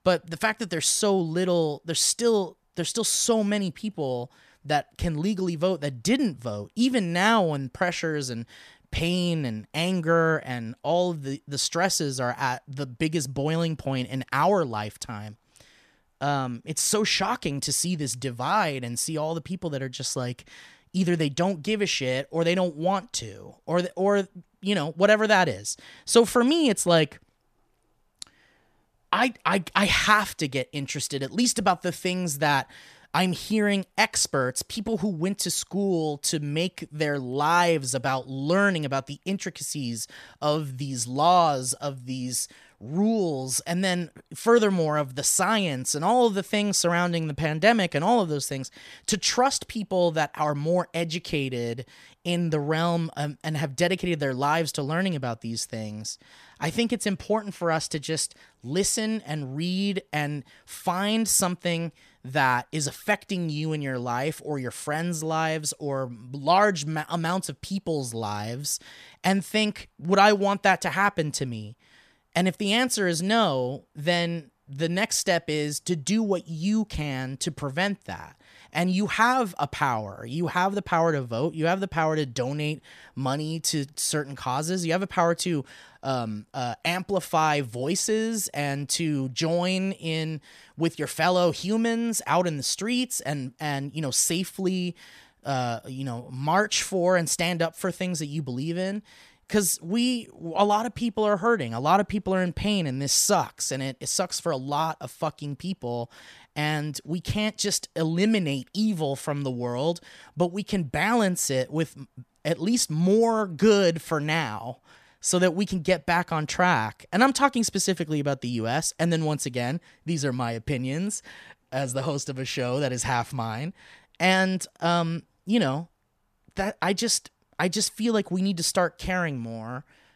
but the fact that there's so little there's still there's still so many people that can legally vote that didn't vote even now when pressures and pain and anger and all of the the stresses are at the biggest boiling point in our lifetime. Um it's so shocking to see this divide and see all the people that are just like either they don't give a shit or they don't want to or the, or you know whatever that is. So for me it's like I I I have to get interested at least about the things that I'm hearing experts, people who went to school to make their lives about learning about the intricacies of these laws, of these rules, and then furthermore, of the science and all of the things surrounding the pandemic and all of those things. To trust people that are more educated in the realm of, and have dedicated their lives to learning about these things, I think it's important for us to just listen and read and find something. That is affecting you in your life, or your friends' lives, or large ma- amounts of people's lives, and think, Would I want that to happen to me? And if the answer is no, then the next step is to do what you can to prevent that. And you have a power you have the power to vote, you have the power to donate money to certain causes, you have a power to. Um, uh amplify voices and to join in with your fellow humans out in the streets and and you know, safely, uh, you know, march for and stand up for things that you believe in. Because we a lot of people are hurting. A lot of people are in pain and this sucks and it, it sucks for a lot of fucking people. And we can't just eliminate evil from the world, but we can balance it with at least more good for now so that we can get back on track and i'm talking specifically about the us and then once again these are my opinions as the host of a show that is half mine and um, you know that i just i just feel like we need to start caring more